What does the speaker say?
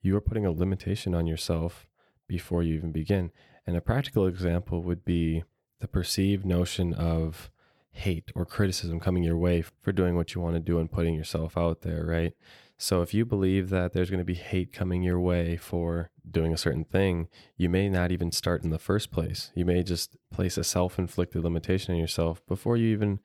You are putting a limitation on yourself before you even begin. And a practical example would be the perceived notion of. Hate or criticism coming your way for doing what you want to do and putting yourself out there, right? So, if you believe that there's going to be hate coming your way for doing a certain thing, you may not even start in the first place. You may just place a self inflicted limitation on yourself before you even